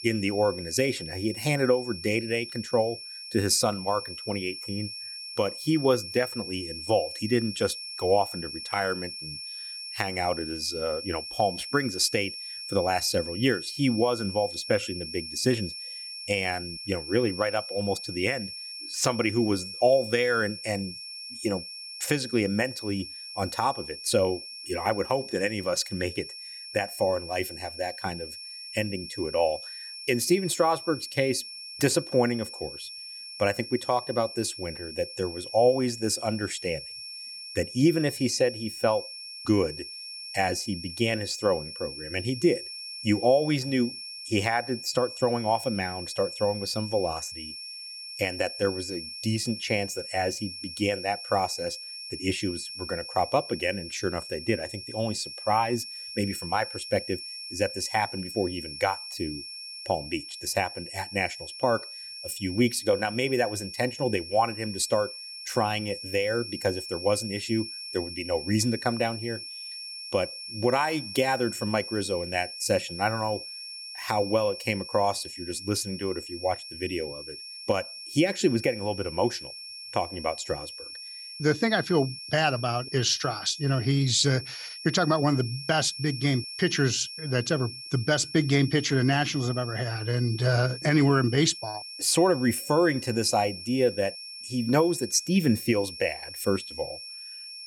in the organization. Now, he had handed over day to day control to his son Mark in 2018 but he was definitely involved. He didn't just go off into retirement and hang out at his, uh, you know, Palm Springs estate for the last several years. He was involved, especially in the big decisions. And, you know, really right up almost to the end, somebody who was all there and, and, you know, physically and mentally on top of it. So, you know, I would hope that any of us can make it that far in life and have that kind of ending to it all. In Steven Strasberg's case, disappointing, of course. But I think we talked about this winter that there was always this understanding that even if he said he felt good as he began his throwing program, and he did, you always knew he had to start throwing off a mound, start throwing with some velocity, and that there was a decent chance that as he began that process, that issues were going to crop up again. And sure enough, they did. I think the only surprise, maybe from my perspective, is that this happened before he even got to. Palm Beach. This happened at Nationals Park a few weeks ago. Now, maybe that was intentional. They wanted him to start trying it there because if there was an issue, there would be no reason to come down here. But what I gathered from Mike Rizzo in that session, I don't know how well it came across if you're just listening to it, if you watch the video of it, but he actually was getting a little bit emotional talking about Strasbourg. The thing I feel bad about is Strauss. You know, he's, uh, you're talking about one of the best big game pitchers that's ever, the best big game pitcher the Nationals have ever had and uh, anywhere in baseball. Sort of referring to this idea that he knows that Steven feels bad, first of all,